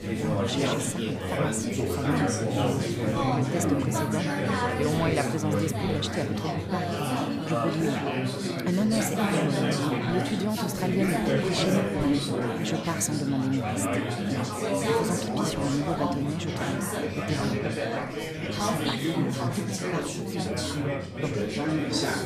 pu venir chercher ça dans la pharmacie de la famille Pour le test précédent, j'avais au moins eu la présence d'esprit de l'acheter à l'autre bout de Paris. Je bredouille... Non, non, c'est pour euh, les, l'étudiante australienne qui vit chez nous. Et je pars sans demander mon reste. En faisant pipi sur le nouveau bâtonnet, je tremble, littéralement. Et paf, deux petites barres roses. Bon.